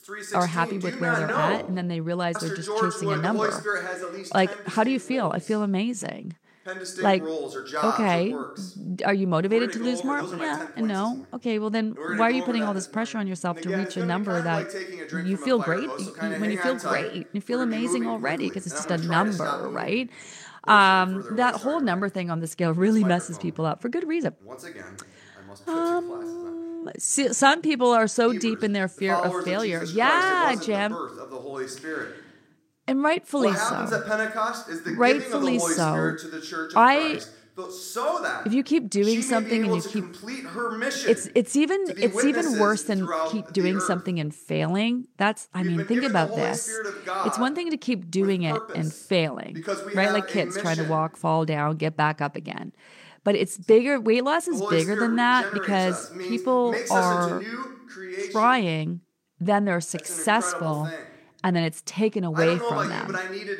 are happy with where they're at and then they realize they're just chasing a number. Like, how do you feel? I feel amazing. Like okay are you motivated to lose more well, yeah and no okay well then why are you putting all this pressure on yourself to reach a number that you feel great you, you, when you feel great you feel amazing already because it's just a number right um, that whole number thing on the scale really messes people up for good reason um, so some people are so deep in their fear of failure yeah jim and rightfully so rightfully so i if you keep doing something and you keep it's it's even it's even worse than keep doing something and failing. That's I mean, think about this. It's one thing to keep doing it and failing, right? Like kids trying to walk, fall down, get back up again. But it's bigger weight loss is bigger than that because people are trying, then they're successful, and then it's taken away from them